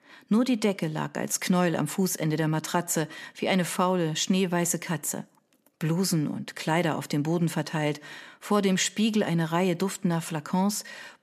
Nur die Decke lag als Knäuel am Fußende der Matratze, wie eine faule, schneeweiße Katze. Blusen und Kleider auf dem Boden verteilt, vor dem Spiegel eine Reihe duftender Flakons,